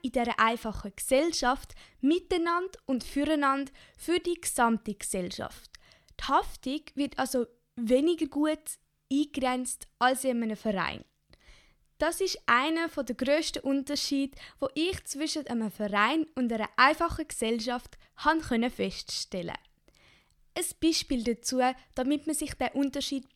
in der einfachen Gesellschaft miteinander und füreinander für die gesamte Gesellschaft. Die Haftung wird also weniger gut grenzt als in einem Verein. Das ist einer der grössten Unterschied, wo ich zwischen einem Verein und einer einfachen Gesellschaft feststellen kann. Ein Beispiel dazu, damit man sich den Unterschied